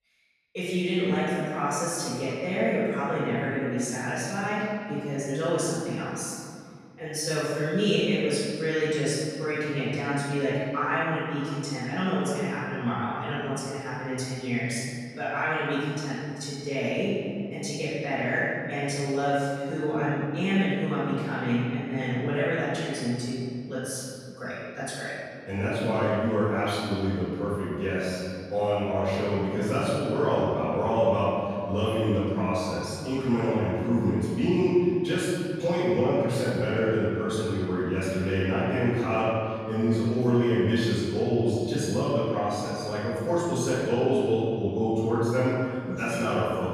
if you didn't like the process to get there, you're probably never going to be satisfied because there's always something else. And so for me, it was really just breaking it down to be like, I want to be content. I don't know what's going to happen tomorrow. I don't know what's going to happen in 10 years, but I want to be content with today and to get better and to love who I'm am and who I'm becoming and then whatever that turns into let's great that's great and that's why you are absolutely the perfect guest on our show because that's what we're all about we're all about loving the process incremental improvements being just 0.1% better than the person we were yesterday not getting caught up in these overly ambitious goals just love the process like of course we'll set goals we'll we'll go towards them but that's not our